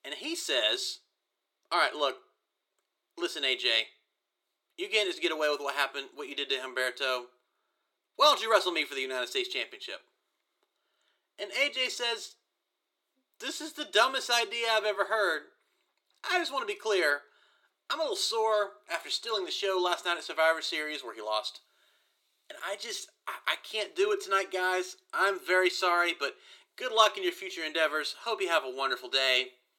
And he says, All right, look, listen, AJ. You can't just get away with what happened, what you did to Humberto. Why don't you wrestle me for the United States Championship? And AJ says, This is the dumbest idea I've ever heard. I just want to be clear. I'm a little sore after stealing the show last night at Survivor Series where he lost. And I just, I-, I can't do it tonight, guys. I'm very sorry, but good luck in your future endeavors. Hope you have a wonderful day.